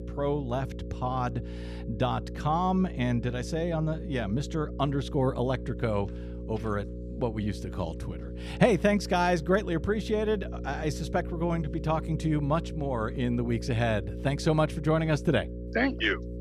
proleftpod.com. dot com. And did I say on the yeah Mister underscore Electrico over at what we used to call twitter hey thanks guys greatly appreciated i suspect we're going to be talking to you much more in the weeks ahead thanks so much for joining us today thank you